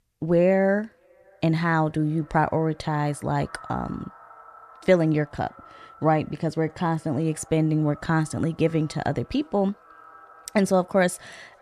where and how do you prioritize like um, filling your cup, right? Because we're constantly expending, we're constantly giving to other people, and so of course